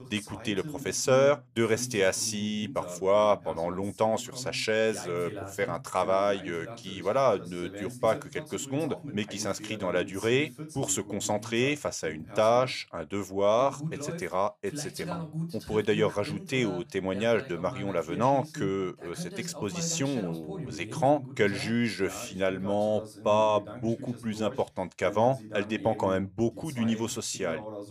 d'écouter le professeur, de rester assis parfois pendant longtemps sur sa chaise euh, pour faire un travail euh, qui, voilà, ne dure pas que quelques secondes, mais qui s'inscrit dans la durée pour se concentrer face à une tâche, un devoir, etc., etc. On pourrait d'ailleurs rajouter au témoignage de Marion Lavenant que euh, cette exposition aux écrans, qu'elle juge finalement pas beaucoup plus importante qu'avant, elle dépend quand même beaucoup du niveau social.